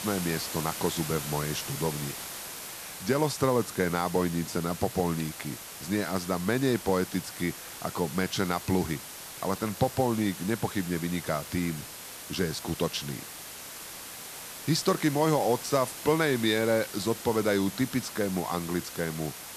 miesto na kozube v mojej študovni. Delostrelecké nábojnice na popolníky znie a menej poeticky ako meče na pluhy ale ten popolník nepochybne vyniká tým, že je skutočný. Historky môjho otca v plnej miere zodpovedajú typickému anglickému